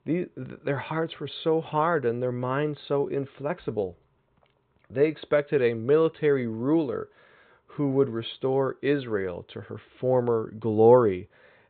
the, the, their hearts were so hard and their minds so inflexible they expected a military ruler who would restore Israel to her former glory.